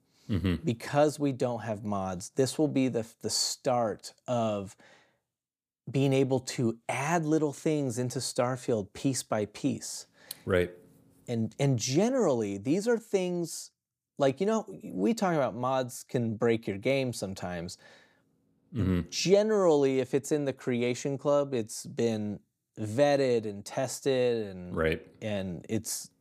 Mm-hmm. Because we don't have mods, this will be the, the start of being able to add little things into Starfield piece by piece. Right. And, and generally, these are things like, you know, we talk about mods can break your game sometimes. Mm-hmm. Generally, if it's in the creation club, it's been vetted and tested, and, right. and it's